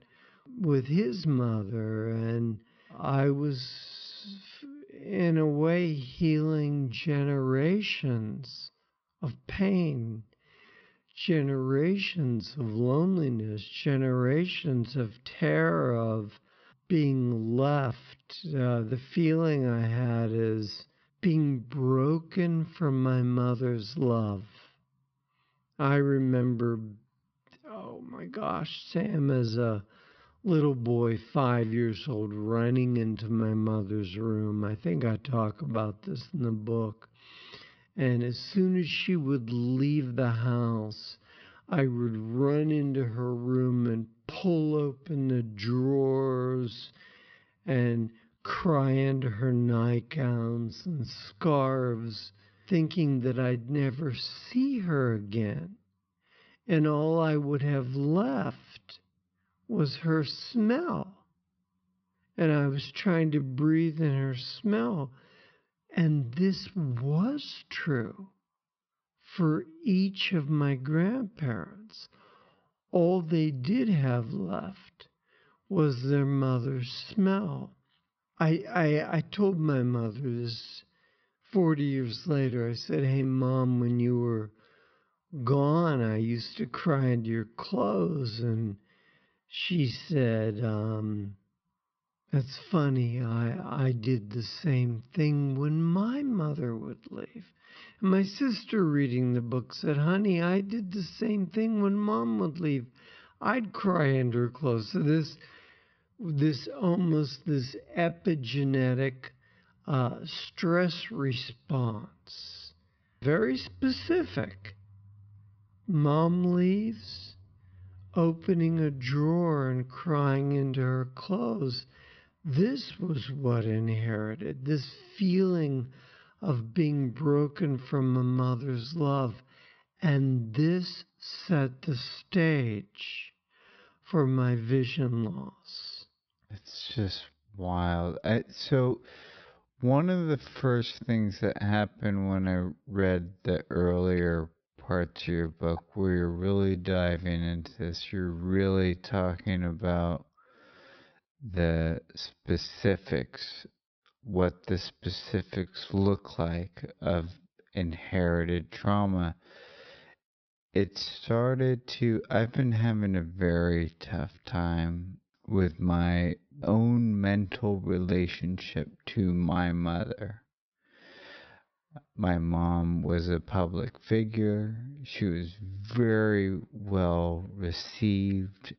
with his mother. And I was, in a way, healing generations of pain, generations of loneliness, generations of terror, of being left. Uh, the feeling I had is being broken from my mother's love. I remember. Oh my gosh, Sam, as a little boy, five years old, running into my mother's room. I think I talk about this in the book. And as soon as she would leave the house, I would run into her room and pull open the drawers and cry into her nightgowns and scarves, thinking that I'd never see her again. And all I would have left was her smell. And I was trying to breathe in her smell. And this was true for each of my grandparents. All they did have left was their mother's smell. I, I, I told my mother this 40 years later. I said, "Hey, mom, when you were gone, I used to cry into your clothes." And she said, um, "That's funny. I, I did the same thing when my mother would leave." And my sister, reading the book, said, "Honey, I did the same thing when mom would leave. I'd cry into her clothes." So this, this almost this epigenetic uh, stress response, very specific. Mom leaves. Opening a drawer and crying into her clothes. This was what inherited this feeling of being broken from a mother's love. And this set the stage for my vision loss. It's just wild. So, one of the first things that happened when I read the earlier parts of your book, where we you're really diving into this, you're really talking about the specifics, what the specifics look like of inherited trauma. It started to, I've been having a very tough time with my own mental relationship to my mother. My mom was a public figure. She was very well received